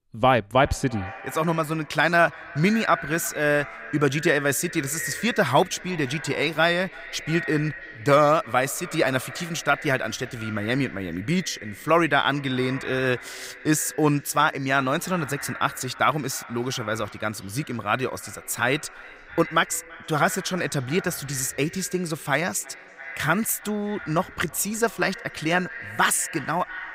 Vibe, Vibe City. Jetzt auch nochmal so ein kleiner Mini-Abriss äh, über GTA Vice City. Das ist das vierte Hauptspiel der GTA-Reihe. Spielt in der Vice City, einer fiktiven Stadt, die halt an Städte wie Miami und Miami Beach in Florida angelehnt äh, ist. Und zwar im Jahr 1986. Darum ist logischerweise auch die ganze Musik im Radio aus dieser Zeit. Und Max, du hast jetzt schon etabliert, dass du dieses 80s-Ding so feierst. Kannst du noch präziser vielleicht erklären, was genau